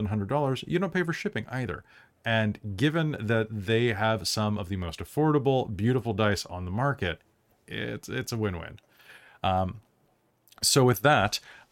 $100 you don't pay for shipping either and given that they have some of the most affordable beautiful dice on the market it's, it's a win-win um, so with that